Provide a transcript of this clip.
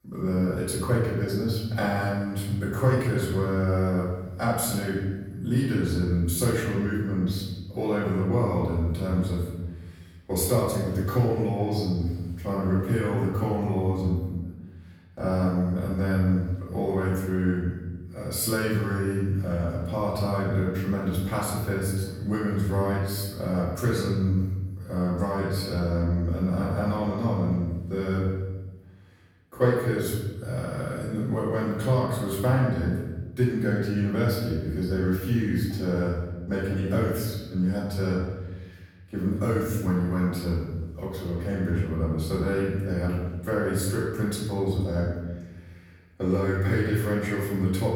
the, it's a Quaker business, and the Quakers were absolute leaders in social movements all over the world in terms of, well, starting with the Corn Laws and trying to repeal the Corn Laws, and, um, and then all the way through uh, slavery, uh, apartheid. They're tremendous pacifists, women's rights, uh, prison. Uh, rights um, and, and, and on and on. And the Quakers, uh, in the, when Clarks was founded, didn't go to university because they refused to make any oaths. And you had to give an oath when you went to Oxford or Cambridge or whatever. So they, they had a very strict principles about a low pay differential from the top